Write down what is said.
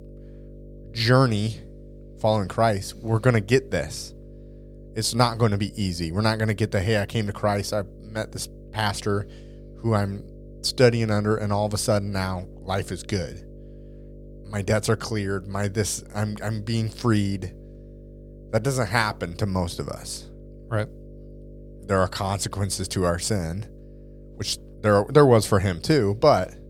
journey following christ we're going to get this it's not going to be easy we're not going to get the hey i came to christ i met this pastor who i'm studying under and all of a sudden now life is good my debts are cleared my this i'm i'm being freed that doesn't happen to most of us right there are consequences to our sin which there there was for him too but